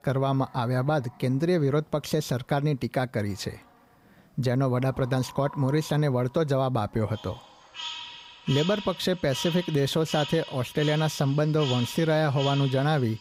કરવામાં આવ્યા બાદ કેન્દ્રીય વિરોધ પક્ષે સરકારની ટીકા કરી છે જેનો વડાપ્રધાન સ્કોટ મોરિસને વળતો જવાબ આપ્યો હતો લેબર પક્ષે પેસિફિક દેશો સાથે ઓસ્ટ્રેલિયાના સંબંધો વણસી રહ્યા હોવાનું જણાવી